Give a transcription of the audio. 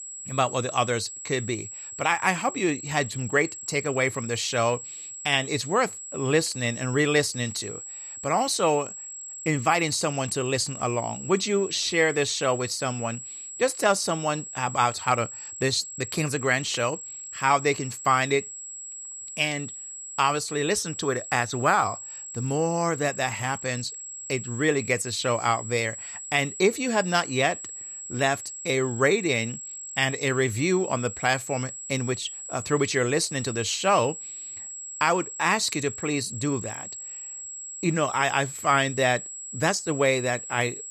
About what the others could be, but I, I hope you had some great takeaway from this show, and it's worth listening and re-listening to. But also inviting someone to listen along. Would you share this show with someone? Just tell someone about how to this the Kings of Grand show, how they can find it, and obviously listen to it as well. The more that that happens, it really gets the show out there. And if you have not yet left a rating. And a review on the platform in which uh, through which you're listening to the show, I would ask you to please do that. You know, I, I find that that's the way that I